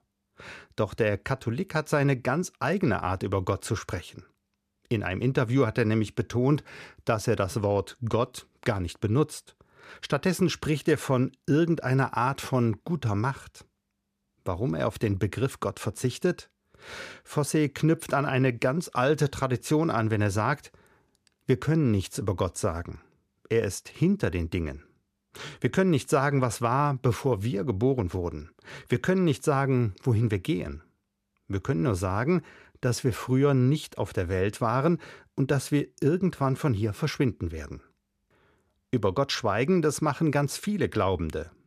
Doch der Katholik hat seine ganz eigene Art, über Gott zu sprechen. In einem Interview hat er nämlich betont, dass er das Wort Gott gar nicht benutzt. Stattdessen spricht er von irgendeiner Art von guter Macht. Warum er auf den Begriff Gott verzichtet? Fosse knüpft an eine ganz alte Tradition an, wenn er sagt Wir können nichts über Gott sagen. Er ist hinter den Dingen. Wir können nicht sagen, was war, bevor wir geboren wurden. Wir können nicht sagen, wohin wir gehen. Wir können nur sagen, dass wir früher nicht auf der Welt waren und dass wir irgendwann von hier verschwinden werden. Über Gott schweigen, das machen ganz viele Glaubende.